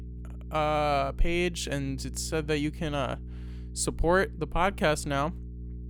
uh page and it said that you can uh support the podcast now.